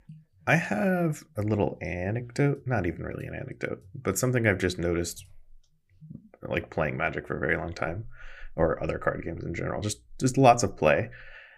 I have a little anecdote, not even really an anecdote, but something I've just noticed like playing magic for a very long time or other card games in general just just lots of play